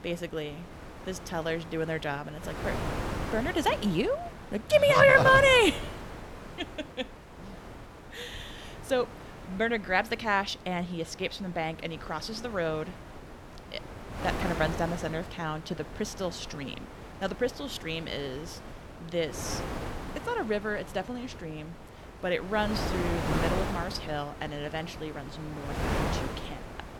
basically this teller's doing their job and it's like bernard is that you. Now give me all your money! so Bernard grabs the cash and he escapes from the bank and he crosses the road it, that kind of runs down the center of town to the Bristol Stream. Now, the Bristol Stream is this, it's not a river, it's definitely a stream, but it runs through the middle of Mars Hill and it eventually runs north into Canada.